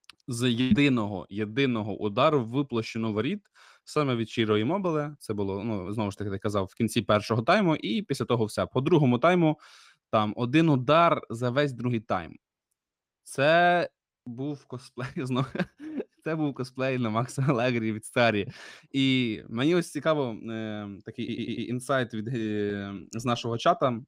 З єдиного єдиного удару виплащено воріт саме від і Мобела. Це було ну, знову ж таки я так казав в кінці першого тайму, і після того все по другому тайму, там один удар за весь другий тайм, це був косплей. знову. Це був косплей на Макса Глегрії від Старії. І мені ось цікаво е, такий інсайт від, е, з нашого чата.